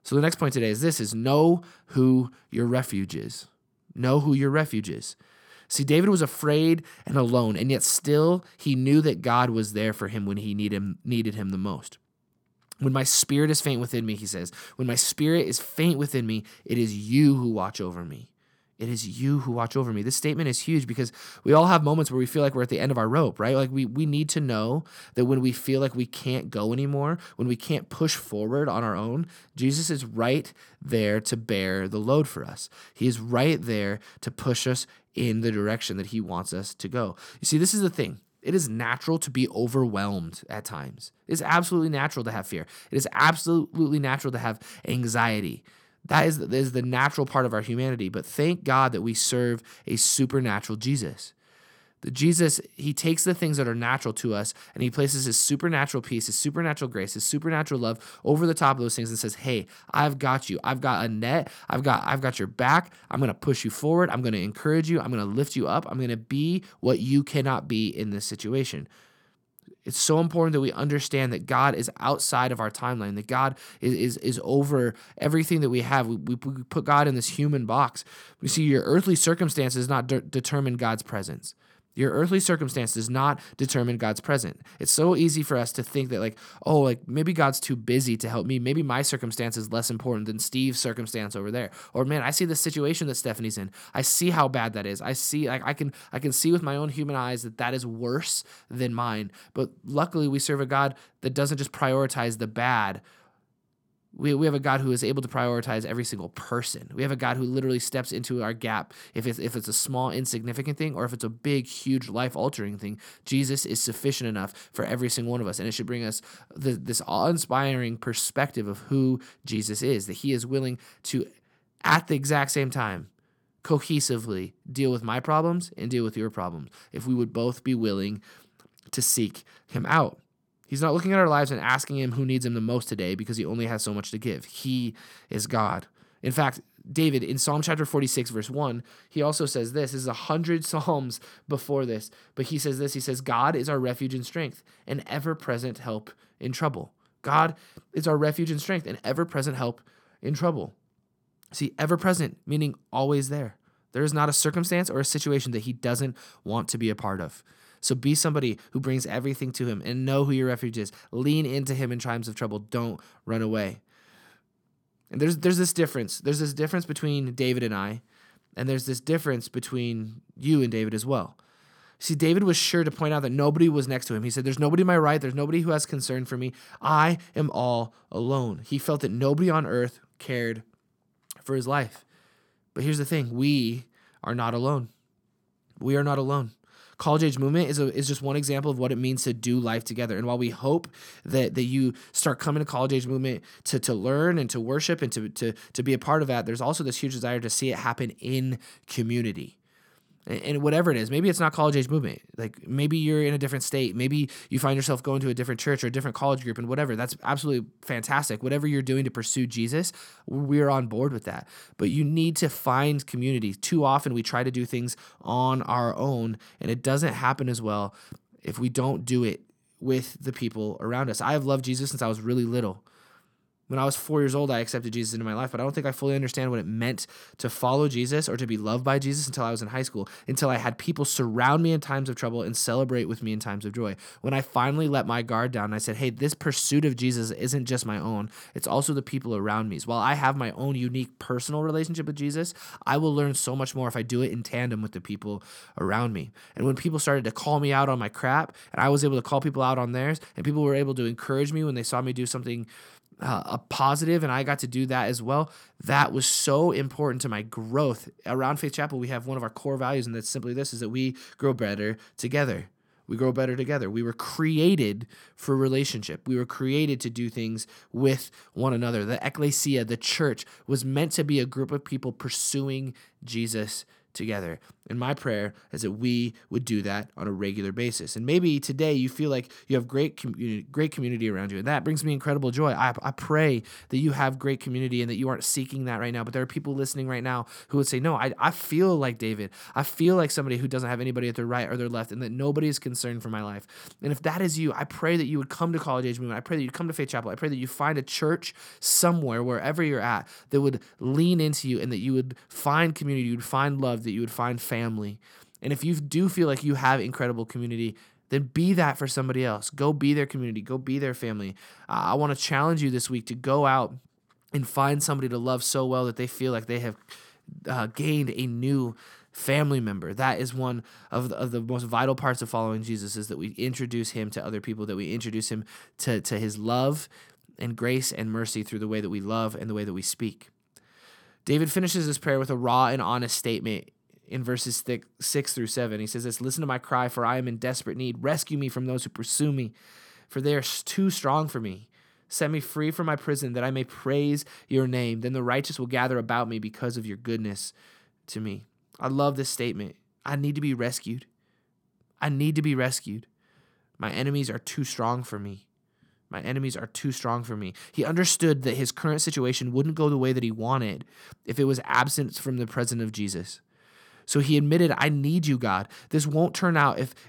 so the next point today is this is know who your refuge is know who your refuge is see david was afraid and alone and yet still he knew that god was there for him when he need him, needed him the most when my spirit is faint within me he says when my spirit is faint within me it is you who watch over me it is you who watch over me. This statement is huge because we all have moments where we feel like we're at the end of our rope, right? Like we we need to know that when we feel like we can't go anymore, when we can't push forward on our own, Jesus is right there to bear the load for us. He is right there to push us in the direction that he wants us to go. You see, this is the thing. It is natural to be overwhelmed at times. It's absolutely natural to have fear. It is absolutely natural to have anxiety. That is, is the natural part of our humanity, but thank God that we serve a supernatural Jesus. The Jesus, he takes the things that are natural to us and he places his supernatural peace, his supernatural grace, his supernatural love over the top of those things and says, Hey, I've got you. I've got a net, I've got I've got your back. I'm gonna push you forward. I'm gonna encourage you. I'm gonna lift you up. I'm gonna be what you cannot be in this situation. It's so important that we understand that God is outside of our timeline that God is is, is over everything that we have we, we put God in this human box we see your earthly circumstances not de- determine God's presence. Your earthly circumstance does not determine God's present. It's so easy for us to think that, like, oh, like maybe God's too busy to help me. Maybe my circumstance is less important than Steve's circumstance over there. Or man, I see the situation that Stephanie's in. I see how bad that is. I see, like, I can, I can see with my own human eyes that that is worse than mine. But luckily, we serve a God that doesn't just prioritize the bad. We, we have a God who is able to prioritize every single person. We have a God who literally steps into our gap. If it's, if it's a small, insignificant thing, or if it's a big, huge, life altering thing, Jesus is sufficient enough for every single one of us. And it should bring us the, this awe inspiring perspective of who Jesus is that he is willing to, at the exact same time, cohesively deal with my problems and deal with your problems if we would both be willing to seek him out he's not looking at our lives and asking him who needs him the most today because he only has so much to give he is god in fact david in psalm chapter 46 verse 1 he also says this, this is a hundred psalms before this but he says this he says god is our refuge and strength and ever-present help in trouble god is our refuge and strength and ever-present help in trouble see ever-present meaning always there there is not a circumstance or a situation that he doesn't want to be a part of so, be somebody who brings everything to him and know who your refuge is. Lean into him in times of trouble. Don't run away. And there's, there's this difference. There's this difference between David and I, and there's this difference between you and David as well. See, David was sure to point out that nobody was next to him. He said, There's nobody in my right. There's nobody who has concern for me. I am all alone. He felt that nobody on earth cared for his life. But here's the thing we are not alone. We are not alone college-age movement is, a, is just one example of what it means to do life together and while we hope that, that you start coming to college-age movement to, to learn and to worship and to, to, to be a part of that there's also this huge desire to see it happen in community and whatever it is, maybe it's not college age movement. Like maybe you're in a different state. Maybe you find yourself going to a different church or a different college group, and whatever. That's absolutely fantastic. Whatever you're doing to pursue Jesus, we're on board with that. But you need to find community. Too often we try to do things on our own, and it doesn't happen as well if we don't do it with the people around us. I have loved Jesus since I was really little. When I was 4 years old, I accepted Jesus into my life, but I don't think I fully understand what it meant to follow Jesus or to be loved by Jesus until I was in high school, until I had people surround me in times of trouble and celebrate with me in times of joy. When I finally let my guard down, and I said, "Hey, this pursuit of Jesus isn't just my own. It's also the people around me." So while I have my own unique personal relationship with Jesus, I will learn so much more if I do it in tandem with the people around me. And when people started to call me out on my crap, and I was able to call people out on theirs, and people were able to encourage me when they saw me do something uh, a positive, and I got to do that as well. That was so important to my growth. Around Faith Chapel, we have one of our core values, and that's simply this: is that we grow better together. We grow better together. We were created for relationship. We were created to do things with one another. The ecclesia, the church, was meant to be a group of people pursuing Jesus together. And my prayer is that we would do that on a regular basis. And maybe today you feel like you have great community, great community around you. And that brings me incredible joy. I, I pray that you have great community and that you aren't seeking that right now. But there are people listening right now who would say, No, I, I feel like David. I feel like somebody who doesn't have anybody at their right or their left, and that nobody is concerned for my life. And if that is you, I pray that you would come to College Age Movement. I pray that you come to Faith Chapel. I pray that you find a church somewhere wherever you're at that would lean into you and that you would find community, you would find love, that you would find family. Family. and if you do feel like you have incredible community then be that for somebody else go be their community go be their family i want to challenge you this week to go out and find somebody to love so well that they feel like they have uh, gained a new family member that is one of the, of the most vital parts of following jesus is that we introduce him to other people that we introduce him to, to his love and grace and mercy through the way that we love and the way that we speak david finishes his prayer with a raw and honest statement in verses six through seven, he says this, listen to my cry for I am in desperate need. Rescue me from those who pursue me for they're too strong for me. Set me free from my prison that I may praise your name. Then the righteous will gather about me because of your goodness to me. I love this statement. I need to be rescued. I need to be rescued. My enemies are too strong for me. My enemies are too strong for me. He understood that his current situation wouldn't go the way that he wanted if it was absent from the presence of Jesus. So he admitted I need you God. This won't turn out if